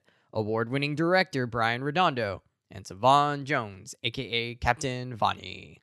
award-winning director Brian Redondo, and Savon Jones, aka Captain Vani.